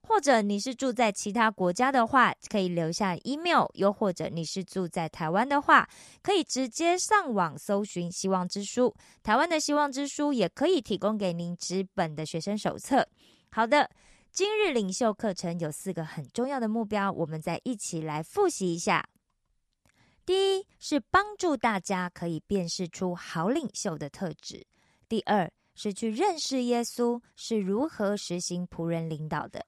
或者你是住在其他国家的话，可以留下 email；又或者你是住在台湾的话，可以直接上网搜寻“希望之书”。台湾的“希望之书”也可以提供给您纸本的学生手册。好的，今日领袖课程有四个很重要的目标，我们再一起来复习一下。第一是帮助大家可以辨识出好领袖的特质，第二是去认识耶稣是如何实行仆人领导的